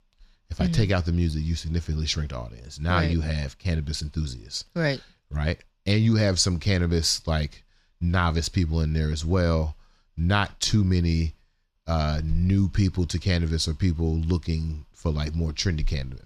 I take out the music, you significantly shrink the audience. Now right. you have cannabis enthusiasts, right? Right, and you have some cannabis like novice people in there as well. Not too many uh, new people to cannabis or people looking for like more trendy